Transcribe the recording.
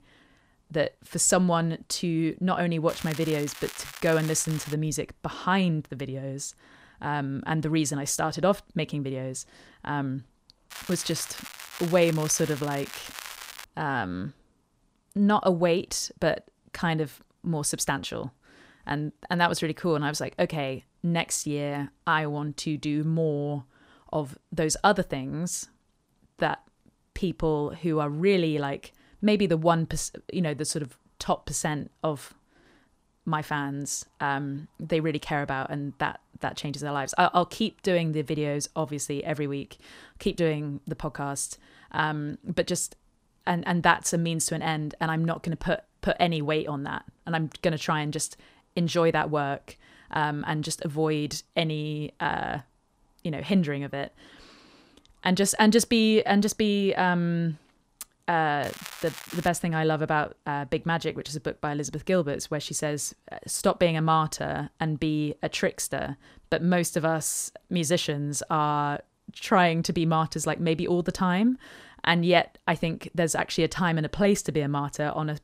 that for someone to not only watch my videos but to go and listen to the music behind the videos um, and the reason I started off making videos um, was just way more sort of like um, not a weight but kind of more substantial and and that was really cool, and I was like, okay. Next year, I want to do more of those other things that people who are really like maybe the one percent, you know, the sort of top percent of my fans, um, they really care about. And that, that changes their lives. I'll keep doing the videos, obviously, every week, I'll keep doing the podcast. Um, but just, and, and that's a means to an end. And I'm not going to put, put any weight on that. And I'm going to try and just enjoy that work. Um, and just avoid any, uh, you know, hindering of it, and just and just be and just be um, uh, the the best thing I love about uh, Big Magic, which is a book by Elizabeth gilbert's where she says, "Stop being a martyr and be a trickster." But most of us musicians are trying to be martyrs, like maybe all the time, and yet I think there's actually a time and a place to be a martyr on a